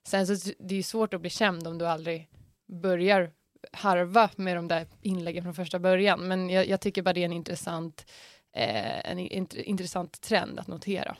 Sen så det är ju svårt att bli känd om du aldrig börjar harva med de där inläggen från första början, men jag, jag tycker bara det är en intressant en intressant trend att notera.